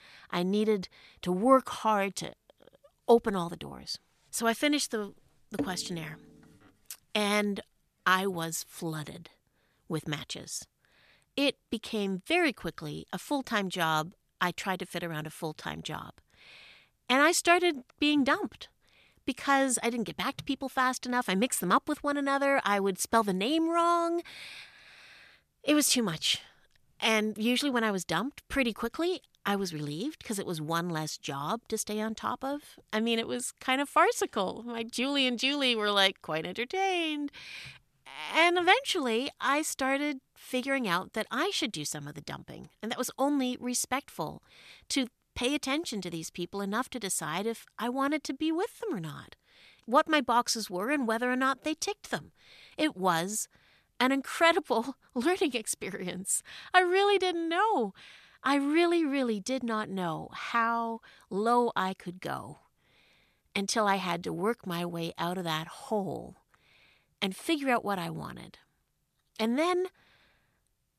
i needed to work hard to open all the doors so, I finished the, the questionnaire and I was flooded with matches. It became very quickly a full time job. I tried to fit around a full time job. And I started being dumped because I didn't get back to people fast enough. I mixed them up with one another, I would spell the name wrong. It was too much. And usually, when I was dumped pretty quickly, I was relieved because it was one less job to stay on top of. I mean, it was kind of farcical. My like, Julie and Julie were like quite entertained. And eventually, I started figuring out that I should do some of the dumping, and that was only respectful to pay attention to these people enough to decide if I wanted to be with them or not, what my boxes were and whether or not they ticked them. It was an incredible learning experience. I really didn't know I really really did not know how low I could go until I had to work my way out of that hole and figure out what I wanted. And then